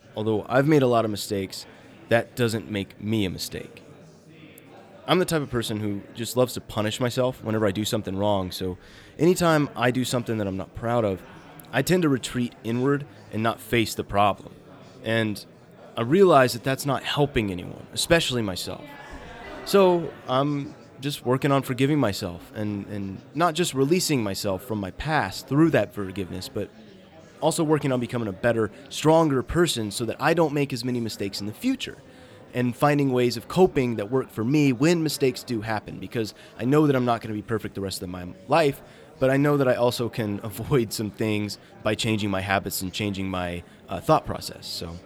although I've made a lot of mistakes, that doesn't make me a mistake. I'm the type of person who just loves to punish myself whenever I do something wrong. So anytime I do something that I'm not proud of, I tend to retreat inward and not face the problem. And I realize that that's not helping anyone, especially myself. So I'm. Um, just working on forgiving myself and, and not just releasing myself from my past through that forgiveness, but also working on becoming a better, stronger person so that I don't make as many mistakes in the future and finding ways of coping that work for me when mistakes do happen. Because I know that I'm not gonna be perfect the rest of my life, but I know that I also can avoid some things by changing my habits and changing my uh, thought process. So